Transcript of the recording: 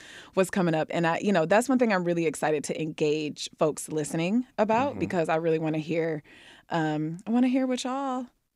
what's coming up. And I, you know, that's one thing I'm really excited to engage folks listening about mm-hmm. because I really wanna hear, um I wanna hear what y'all